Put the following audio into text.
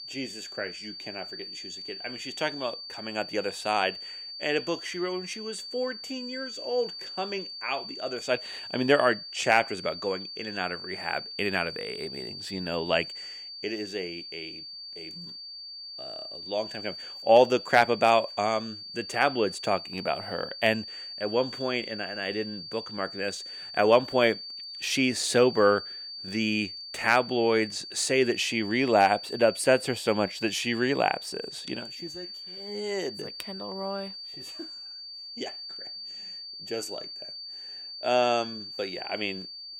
Jesus Christ, you cannot forget that she was a kid. I mean, she's talking about coming out the other side, and a book she wrote when she was fourteen years old, coming out the other side. I mean, there are chapters about going in and out of rehab, in and out of AA meetings. You know, like it is a a a, uh, a long time coming. All the crap about um the tabloids talking about her, and at one point, and I, and I didn't bookmark this. At one point she's sober the tabloids say that she relapsed it upsets her so much that she relapses you know she's a kid it's like kendall roy she's yeah great. just like that um but yeah i mean